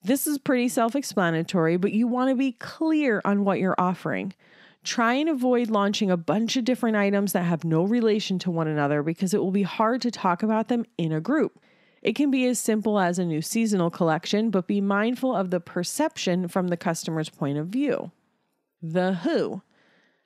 This is pretty self explanatory, but you wanna be clear on what you're offering. Try and avoid launching a bunch of different items that have no relation to one another because it will be hard to talk about them in a group. It can be as simple as a new seasonal collection, but be mindful of the perception from the customer's point of view. The Who.